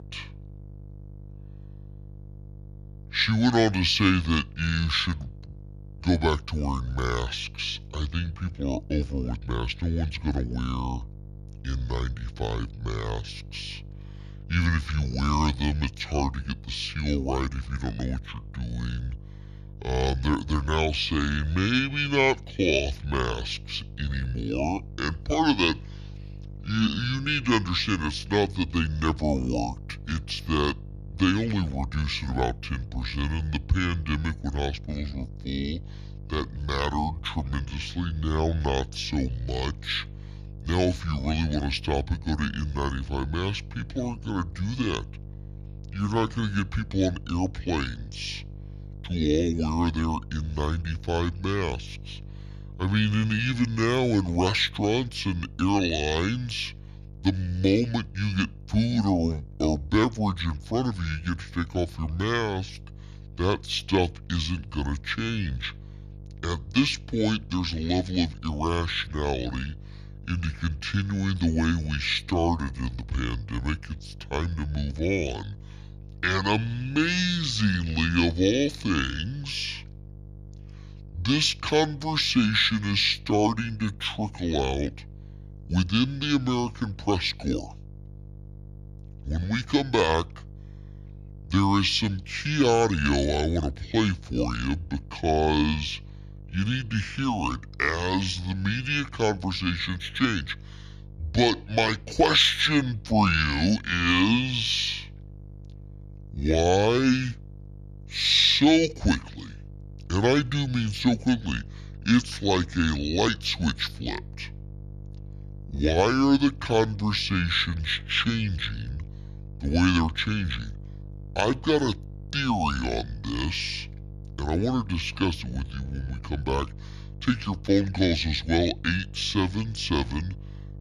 she went on to say that you should go back to wearing masks I think people are over with masks no one's going to wear in ninety-five masks, even if you wear them, it's hard to get the seal right if you don't know what you're doing. Um, they're, they're now saying maybe not cloth masks anymore, and part of that, you, you need to understand. It's not that they never worked; it's that they only reduce it about ten percent. And the pandemic, when hospitals were full, that mattered tremendously. Now, not so much. Now, if you really want to stop it, go to N ninety-five masks. People aren't going to do that. You're not going to get people on airplanes to all wear their N ninety-five masks. I mean, and even now in restaurants and airlines, the moment you get food or, or beverage in front of you, you get to take off your mask. That stuff isn't going to change. At this point, there's a level of irrationality into continuing the way we started in the pandemic. It's time to move on. And amazingly, of all things, this conversation is starting to trickle out within the American press corps. When we come back, there is some key audio I want to play for you because. You need to hear it as the media conversations change. But my question for you is why so quickly? And I do mean so quickly. It's like a light switch flipped. Why are the conversations changing the way they're changing? I've got a theory on this, and I want to discuss it with you when we come back. Take your phone calls as well 877